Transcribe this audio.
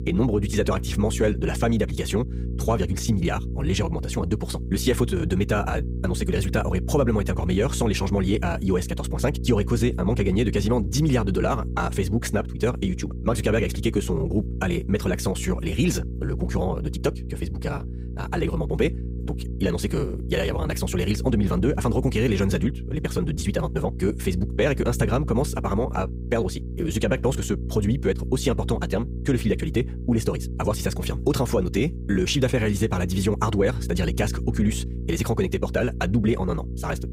et nombre d'utilisateurs actifs mensuels de la famille d'applications, 3,6 milliards, en légère augmentation à 2%. Le CFO de Meta a Annoncer que les résultats auraient probablement été encore meilleurs sans les changements liés à iOS 14.5, qui auraient causé un manque à gagner de quasiment 10 milliards de dollars à Facebook, Snap, Twitter et YouTube. Mark Zuckerberg a expliqué que son groupe allait mettre l'accent sur les Reels, le concurrent de TikTok que Facebook a, a allègrement pompé. Donc, il a annoncé qu'il allait y avoir un accent sur les Reels en 2022 afin de reconquérir les jeunes adultes, les personnes de 18 à 29 ans, que Facebook perd et que Instagram commence apparemment à perdre aussi. Et Zuckerberg pense que ce produit peut être aussi important à terme que le fil d'actualité ou les stories. A voir si ça se confirme. Autre info à noter, le chiffre d'affaires réalisé par la division hardware, c'est-à-dire les casques Oculus. Et les écrans connectés Portal a doublé en un an. Ça reste